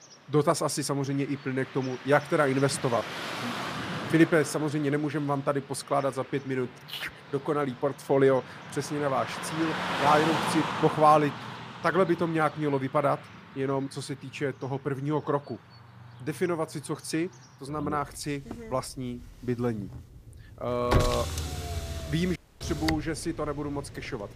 Dotaz asi samozřejmě i plyne k tomu, jak teda investovat. Filipe, samozřejmě nemůžeme vám tady poskládat za pět minut dokonalý portfolio přesně na váš cíl. Já jenom chci pochválit, takhle by to nějak mělo vypadat jenom co se týče toho prvního kroku. Definovat si, co chci, to znamená, chci vlastní bydlení. Uh, vím, že potřebuju, že si to nebudu moc kešovat.